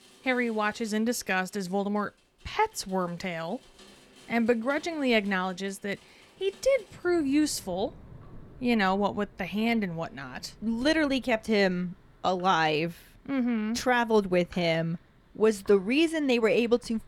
Harry watches in disgust as Voldemort pets Wormtail and begrudgingly acknowledges that he did prove useful. You know, what with the hand and whatnot. Literally kept him alive, mm-hmm. traveled with him, was the reason they were able to